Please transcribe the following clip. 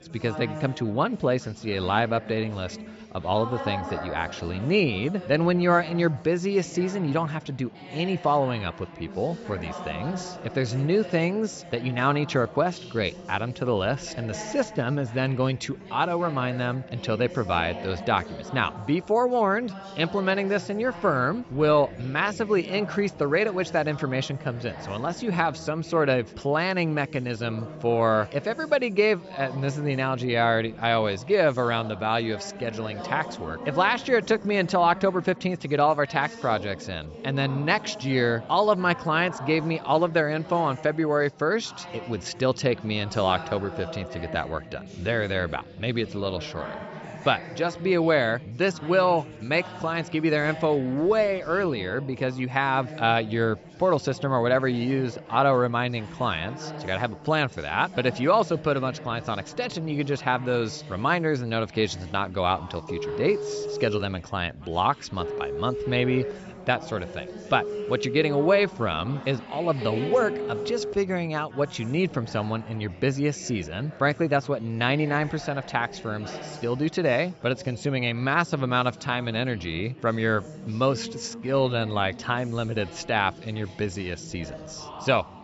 because they can come to one place and see a live updating list of all of the things that you actually need. Then when you are in your busiest season, you don't have to do any following up with people for these things. If there's new things that you now need to request, great, add them to the list. And the system is then going to auto remind them until they provide those documents. Now, be forewarned. Implementing this in your firm will massively increase the rate at which that information comes in. So unless you have some sort of planning mechanism for, if everybody gave, and this is the analogy I already I always give around the value of scheduling tax work. If last year it took me until October fifteenth to get all of our tax projects in, and then next year all of my clients gave me all of their info on February first, it would still take me until October fifteenth to get that work done. There, there about. Maybe it's a little shorter. But just be aware, this will make clients give you their info way earlier because you have uh, your portal system or whatever you use auto reminding clients. So you got to have a plan for that. But if you also put a bunch of clients on extension, you could just have those reminders and notifications not go out until future dates. Schedule them in client blocks month by month maybe, that sort of thing. But what you're getting away from is all of the work of just figuring out what you need from someone in your busiest season. Frankly, that's what 99% of tax firms still do today, but it's consuming a massive amount of time and energy from your most skilled and like time-limited staff in your Busiest seasons. So